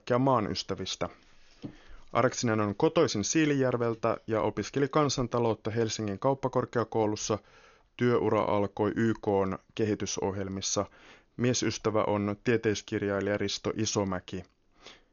maan ystävistä. Areksinen on kotoisin Siilijärveltä ja opiskeli kansantaloutta Helsingin kauppakorkeakoulussa. Työura alkoi YK on kehitysohjelmissa. Miesystävä on tieteiskirjailija Risto Isomäki.